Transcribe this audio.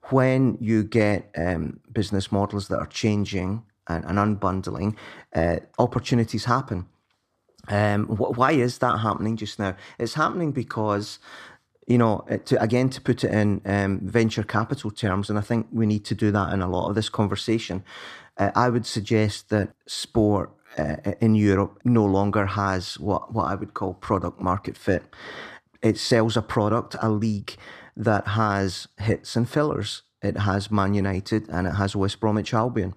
When you get um, business models that are changing and, and unbundling, uh, opportunities happen. Um, wh- why is that happening just now? It's happening because. You know, to again to put it in um, venture capital terms, and I think we need to do that in a lot of this conversation. Uh, I would suggest that sport uh, in Europe no longer has what what I would call product market fit. It sells a product, a league that has hits and fillers. It has Man United and it has West Bromwich Albion,